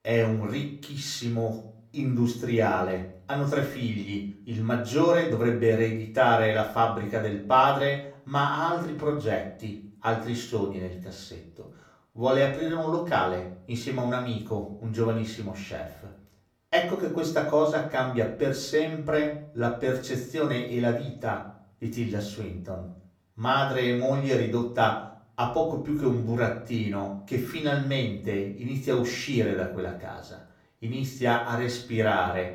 è un ricchissimo industriale. Hanno tre figli. Il maggiore dovrebbe ereditare la fabbrica del padre, ma ha altri progetti, altri sogni nel cassetto. Vuole aprire un locale insieme a un amico, un giovanissimo chef. Ecco che questa cosa cambia per sempre la percezione e la vita di Tilda Swinton. Madre e moglie ridotta a poco più che un burattino che finalmente inizia a uscire da quella casa, inizia a respirare